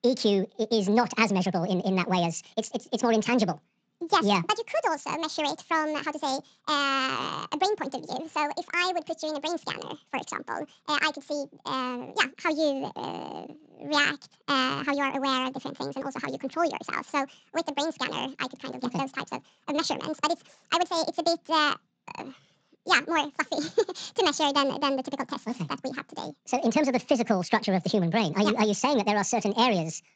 EQ is not as measurable in, in that way as it's, it's, it's more intangible. Yes. Yeah. But you could also measure it from, how to say, uh, a brain point of view. So if I would put you in a brain scanner, for example, uh, I could see, uh, yeah, how you uh, react, uh, how you are aware of different things, and also how you control yourself. So, with the brain scanner, I could kind of get okay. those types of, of measurements. But it's, I would say, it's a bit, uh, uh, yeah, more fluffy to measure than, than the typical tests okay. that we have today. So, in terms of the physical structure of the human brain, are, yeah. you, are you saying that there are certain areas